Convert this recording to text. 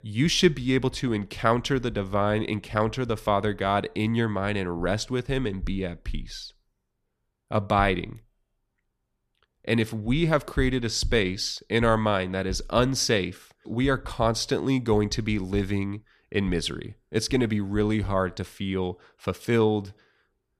You should be able to encounter the divine, encounter the Father God in your mind and rest with Him and be at peace, abiding. And if we have created a space in our mind that is unsafe, we are constantly going to be living in misery. It's going to be really hard to feel fulfilled